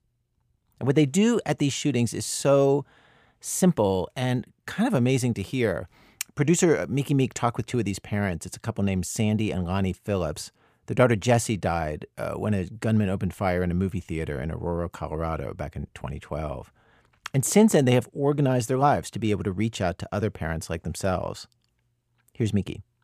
And what they do at these shootings is so simple and kind of amazing to hear. Producer uh, Mickey Meek talked with two of these parents. It's a couple named Sandy and Lonnie Phillips. Their daughter Jessie died uh, when a gunman opened fire in a movie theater in Aurora, Colorado back in 2012. And since then, they have organized their lives to be able to reach out to other parents like themselves. Here's Mickey.